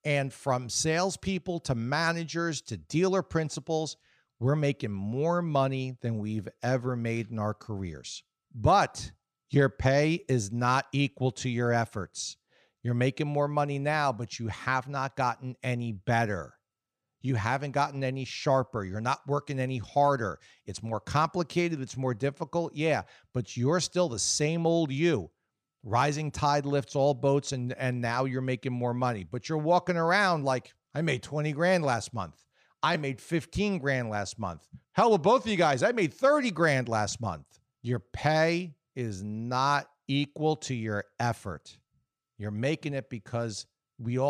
and from salespeople to managers to dealer principals, we're making more money than we've ever made in our careers. But your pay is not equal to your efforts. You're making more money now, but you have not gotten any better. You haven't gotten any sharper. You're not working any harder. It's more complicated. It's more difficult. Yeah. But you're still the same old you. Rising tide lifts all boats, and and now you're making more money. But you're walking around like, I made 20 grand last month. I made 15 grand last month. Hell, with both of you guys, I made 30 grand last month. Your pay is not equal to your effort. You're making it because we